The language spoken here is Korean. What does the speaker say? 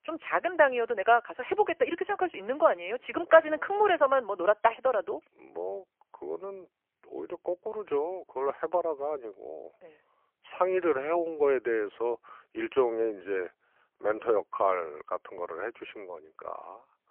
좀 작은 당이어도 내가 가서 해보겠다 이렇게 생각할 수 있는 거 아니에요? 지금까지는 어... 큰 물에서만 뭐 놀았다 해더라도 뭐 그거는 오히려 거꾸로죠. 그걸 해봐라가 아니고. 네. 상의를 해온 거에 대해서 일종의 이제 멘토 역할 같은 거를 해 주신 거니까